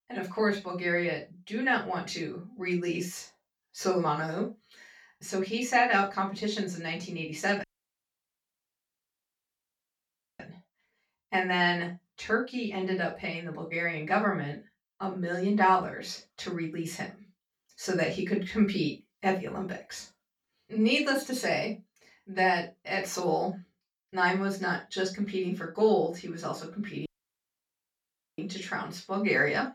And of course, Bulgaria do not want to release Suleymanoglu. So he sat out competitions in 1987. And then Turkey ended up paying the Bulgarian government a million dollars to release him so that he could compete at the Olympics. Needless to say, that at Seoul, Naim was not just competing for gold, he was also competing to trounce Bulgaria.